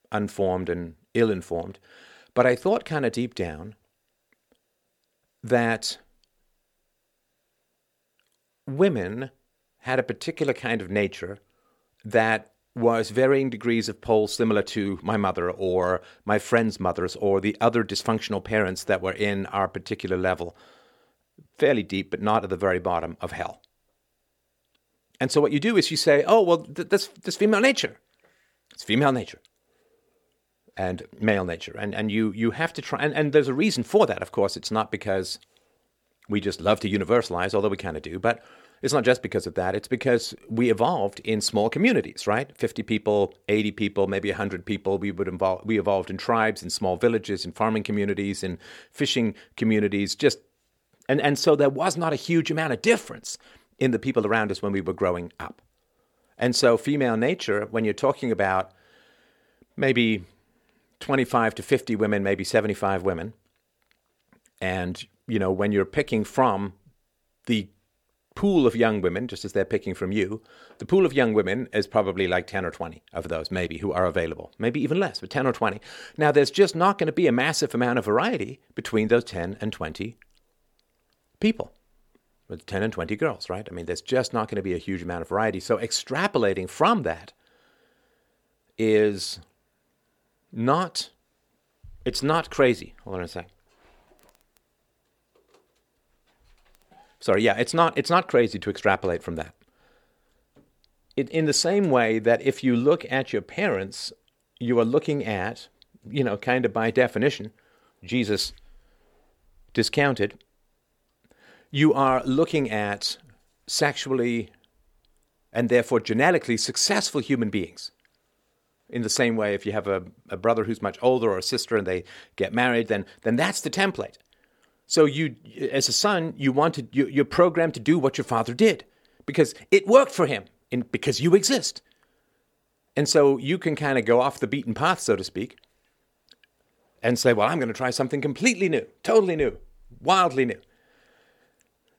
unformed and ill informed, but I thought kind of deep down that women had a particular kind of nature that. Was varying degrees of pole similar to my mother or my friend's mothers or the other dysfunctional parents that were in our particular level, fairly deep but not at the very bottom of hell. And so what you do is you say, "Oh well, that's this, this female nature. It's female nature and male nature, and and you, you have to try and and there's a reason for that. Of course, it's not because we just love to universalize, although we kind of do, but." it's not just because of that it's because we evolved in small communities right 50 people 80 people maybe 100 people we would involve, we evolved in tribes in small villages in farming communities in fishing communities just and and so there was not a huge amount of difference in the people around us when we were growing up and so female nature when you're talking about maybe 25 to 50 women maybe 75 women and you know when you're picking from the pool of young women just as they're picking from you the pool of young women is probably like 10 or 20 of those maybe who are available maybe even less but 10 or 20 now there's just not going to be a massive amount of variety between those 10 and 20 people with 10 and 20 girls right i mean there's just not going to be a huge amount of variety so extrapolating from that is not it's not crazy hold on a second sorry yeah it's not it's not crazy to extrapolate from that it, in the same way that if you look at your parents you are looking at you know kind of by definition jesus discounted you are looking at sexually and therefore genetically successful human beings in the same way if you have a, a brother who's much older or a sister and they get married then then that's the template so you, as a son, you wanted you, you're programmed to do what your father did because it worked for him, and because you exist, and so you can kind of go off the beaten path, so to speak, and say, "Well, I'm going to try something completely new, totally new, wildly new."